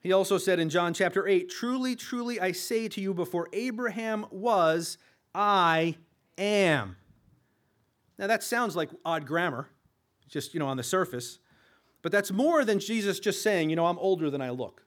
He also said in John chapter 8, truly, truly, I say to you, before Abraham was, I am now that sounds like odd grammar just you know on the surface but that's more than jesus just saying you know i'm older than i look